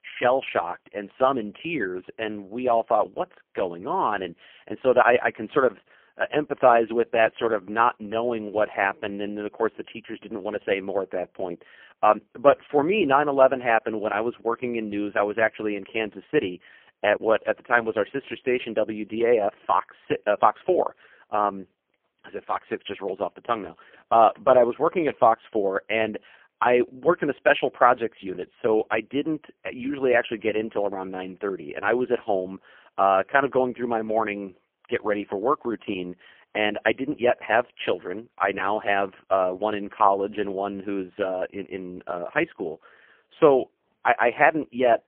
shell shocked, and some in tears. And we all thought, "What's going on?" And and so that I, I can sort of. Empathize with that sort of not knowing what happened, and of course the teachers didn't want to say more at that point. Um, but for me, 9-11 happened when I was working in news. I was actually in Kansas City, at what at the time was our sister station WDAF Fox uh, Fox Four. Um, I said Fox Six just rolls off the tongue now. Uh, but I was working at Fox Four, and I worked in a special projects unit, so I didn't usually actually get in till around nine thirty, and I was at home, uh, kind of going through my morning. Get ready for work routine, and I didn't yet have children. I now have uh, one in college and one who's uh, in, in uh, high school, so I, I hadn't yet,